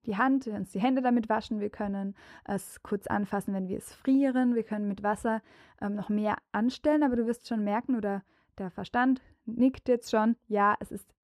die Hand, wir können uns die Hände damit waschen, wir können es kurz anfassen, wenn wir es frieren. Wir können mit Wasser ähm, noch mehr anstellen, aber du wirst schon merken, oder. Der Verstand nickt jetzt schon. Ja, es ist